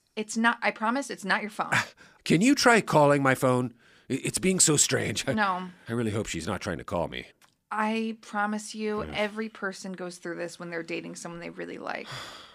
it's not I promise it's not your phone. Can you try calling my phone? It's being so strange. No. I, I really hope she's not trying to call me. I promise you I every person goes through this when they're dating someone they really like.